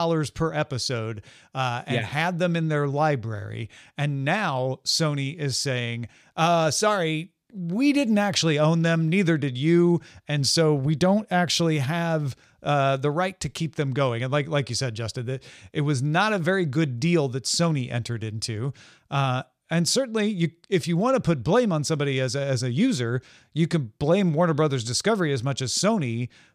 per episode uh and yes. had them in their library and now sony is saying uh sorry we didn't actually own them. Neither did you, and so we don't actually have uh, the right to keep them going. And like like you said, Justin, it, it was not a very good deal that Sony entered into. Uh, and certainly, you, if you want to put blame on somebody as a, as a user, you can blame Warner Brothers Discovery as much as Sony